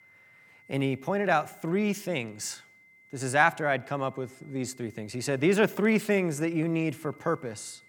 And he pointed out three things. This is after I'd come up with these three things. He said, These are three things that you need for purpose.